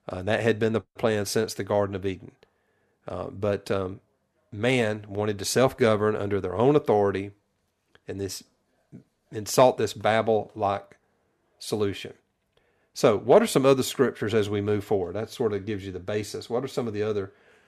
Uh, and that had been the plan since the Garden of Eden. Uh, but um, man wanted to self govern under their own authority and this insult this Babel like solution. So, what are some other scriptures as we move forward? That sort of gives you the basis. What are some of the other